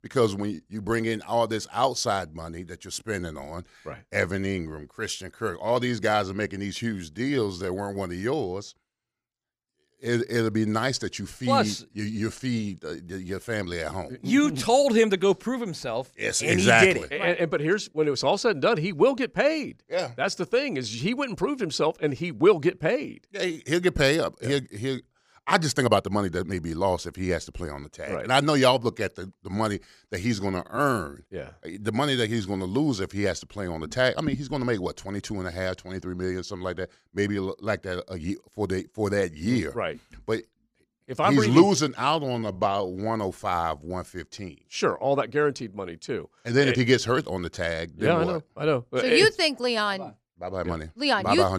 because when you bring in all this outside money that you're spending on right. Evan Ingram, Christian Kirk, all these guys are making these huge deals that weren't one of yours. It, it'll be nice that you feed, Plus, you, you feed the, the, your family at home. You told him to go prove himself. Yes, and exactly. He did right. and, but here's when it was all said and done, he will get paid. Yeah, that's the thing is he went and proved himself, and he will get paid. Yeah, he'll get paid up. Yeah. He'll. he'll I just think about the money that may be lost if he has to play on the tag. Right. And I know y'all look at the, the money that he's going to earn. Yeah. The money that he's going to lose if he has to play on the tag. I mean, he's going to make what 22 and a half, 23 million something like that, maybe like that a year for that for that year. right. But if I'm he's losing out on about 105, 115. Sure, all that guaranteed money too. And then hey. if he gets hurt on the tag, then Yeah, what? I know. I know. So hey. you think Leon? Bye bye yeah. money. Leon,